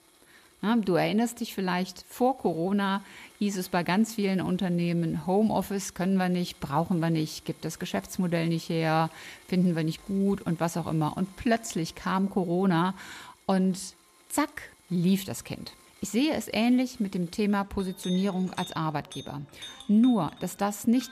Du erinnerst dich vielleicht vor Corona hieß es bei ganz vielen Unternehmen, Homeoffice können wir nicht, brauchen wir nicht, gibt das Geschäftsmodell nicht her, finden wir nicht gut und was auch immer. Und plötzlich kam Corona und Zack, lief das Kind. Ich sehe es ähnlich mit dem Thema Positionierung als Arbeitgeber. Nur, dass das nicht